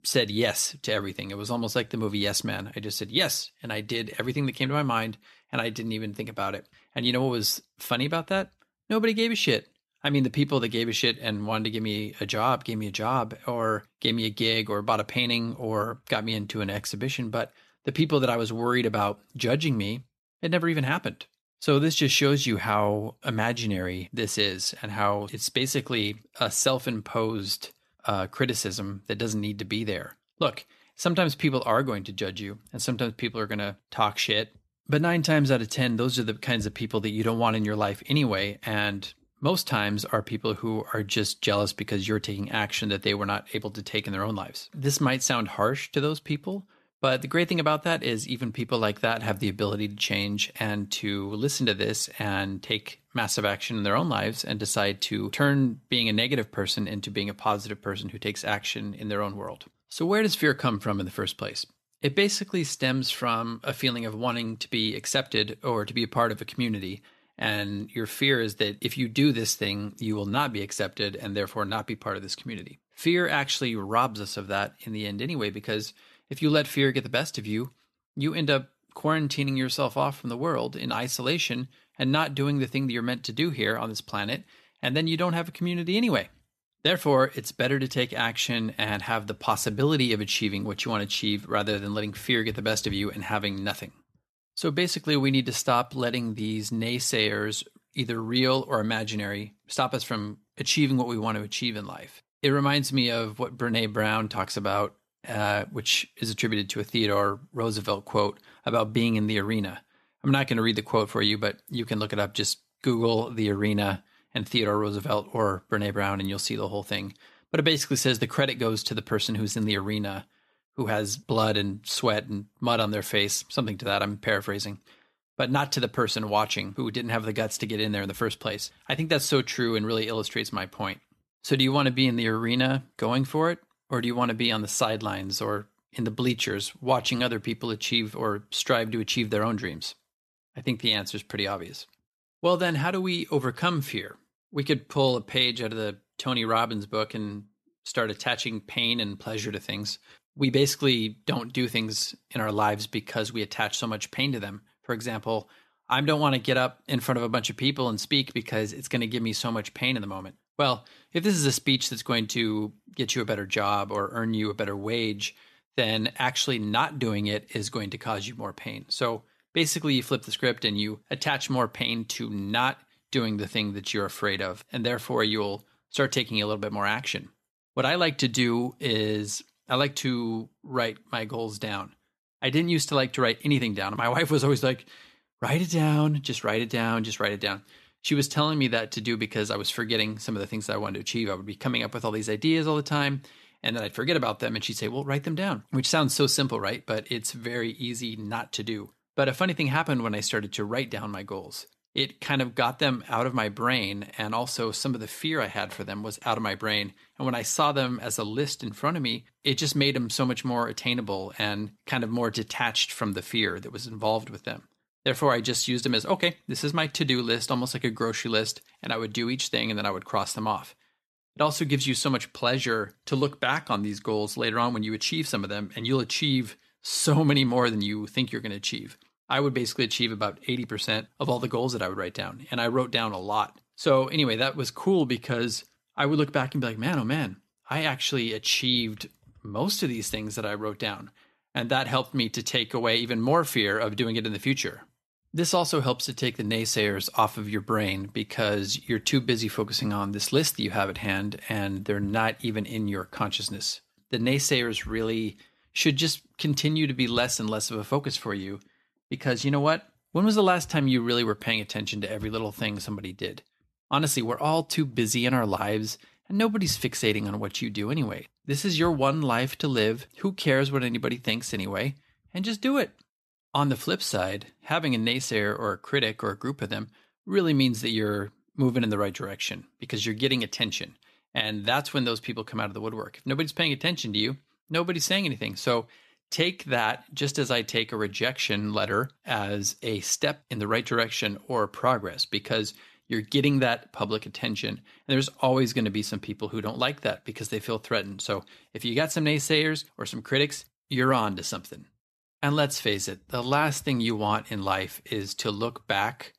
said yes to everything. It was almost like the movie Yes Man. I just said yes and I did everything that came to my mind and I didn't even think about it. And you know what was funny about that? Nobody gave a shit. I mean, the people that gave a shit and wanted to give me a job, gave me a job or gave me a gig or bought a painting or got me into an exhibition. But the people that I was worried about judging me, it never even happened. So, this just shows you how imaginary this is and how it's basically a self imposed uh, criticism that doesn't need to be there. Look, sometimes people are going to judge you and sometimes people are going to talk shit. But nine times out of 10, those are the kinds of people that you don't want in your life anyway. And most times are people who are just jealous because you're taking action that they were not able to take in their own lives this might sound harsh to those people but the great thing about that is even people like that have the ability to change and to listen to this and take massive action in their own lives and decide to turn being a negative person into being a positive person who takes action in their own world so where does fear come from in the first place it basically stems from a feeling of wanting to be accepted or to be a part of a community and your fear is that if you do this thing, you will not be accepted and therefore not be part of this community. Fear actually robs us of that in the end anyway, because if you let fear get the best of you, you end up quarantining yourself off from the world in isolation and not doing the thing that you're meant to do here on this planet. And then you don't have a community anyway. Therefore, it's better to take action and have the possibility of achieving what you want to achieve rather than letting fear get the best of you and having nothing. So basically, we need to stop letting these naysayers, either real or imaginary, stop us from achieving what we want to achieve in life. It reminds me of what Brene Brown talks about, uh, which is attributed to a Theodore Roosevelt quote about being in the arena. I'm not going to read the quote for you, but you can look it up. Just Google the arena and Theodore Roosevelt or Brene Brown, and you'll see the whole thing. But it basically says the credit goes to the person who's in the arena. Who has blood and sweat and mud on their face, something to that, I'm paraphrasing, but not to the person watching who didn't have the guts to get in there in the first place. I think that's so true and really illustrates my point. So, do you wanna be in the arena going for it? Or do you wanna be on the sidelines or in the bleachers watching other people achieve or strive to achieve their own dreams? I think the answer is pretty obvious. Well, then, how do we overcome fear? We could pull a page out of the Tony Robbins book and start attaching pain and pleasure to things. We basically don't do things in our lives because we attach so much pain to them. For example, I don't want to get up in front of a bunch of people and speak because it's going to give me so much pain in the moment. Well, if this is a speech that's going to get you a better job or earn you a better wage, then actually not doing it is going to cause you more pain. So basically, you flip the script and you attach more pain to not doing the thing that you're afraid of. And therefore, you'll start taking a little bit more action. What I like to do is. I like to write my goals down. I didn't used to like to write anything down. My wife was always like, write it down, just write it down, just write it down. She was telling me that to do because I was forgetting some of the things that I wanted to achieve. I would be coming up with all these ideas all the time and then I'd forget about them and she'd say, well, write them down, which sounds so simple, right? But it's very easy not to do. But a funny thing happened when I started to write down my goals. It kind of got them out of my brain. And also, some of the fear I had for them was out of my brain. And when I saw them as a list in front of me, it just made them so much more attainable and kind of more detached from the fear that was involved with them. Therefore, I just used them as okay, this is my to do list, almost like a grocery list. And I would do each thing and then I would cross them off. It also gives you so much pleasure to look back on these goals later on when you achieve some of them, and you'll achieve so many more than you think you're going to achieve. I would basically achieve about 80% of all the goals that I would write down. And I wrote down a lot. So, anyway, that was cool because I would look back and be like, man, oh man, I actually achieved most of these things that I wrote down. And that helped me to take away even more fear of doing it in the future. This also helps to take the naysayers off of your brain because you're too busy focusing on this list that you have at hand and they're not even in your consciousness. The naysayers really should just continue to be less and less of a focus for you because you know what when was the last time you really were paying attention to every little thing somebody did honestly we're all too busy in our lives and nobody's fixating on what you do anyway this is your one life to live who cares what anybody thinks anyway and just do it on the flip side having a naysayer or a critic or a group of them really means that you're moving in the right direction because you're getting attention and that's when those people come out of the woodwork if nobody's paying attention to you nobody's saying anything so Take that just as I take a rejection letter as a step in the right direction or progress because you're getting that public attention. And there's always going to be some people who don't like that because they feel threatened. So if you got some naysayers or some critics, you're on to something. And let's face it, the last thing you want in life is to look back